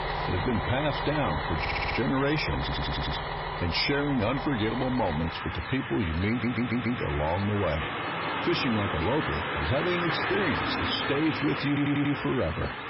that have been passed down for generations and sharing unforgettable moments with the people you meet along the way. Fishing like a local is having an experience that stays with you forever.